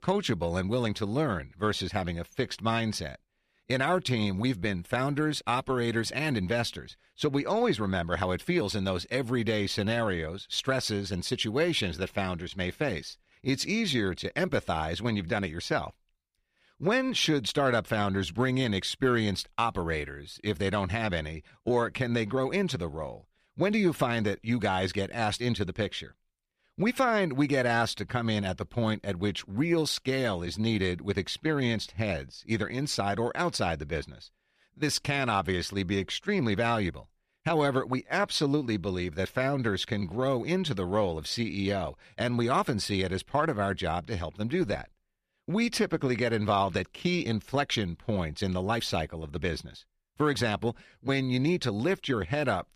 coachable and willing to learn versus having a fixed mindset. In our team, we've been founders, operators, and investors. So we always remember how it feels in those everyday scenarios, stresses, and situations that founders may face. It's easier to empathize when you've done it yourself. When should startup founders bring in experienced operators if they don't have any, or can they grow into the role? When do you find that you guys get asked into the picture? We find we get asked to come in at the point at which real scale is needed with experienced heads, either inside or outside the business. This can obviously be extremely valuable. However, we absolutely believe that founders can grow into the role of CEO, and we often see it as part of our job to help them do that. We typically get involved at key inflection points in the life cycle of the business. For example, when you need to lift your head up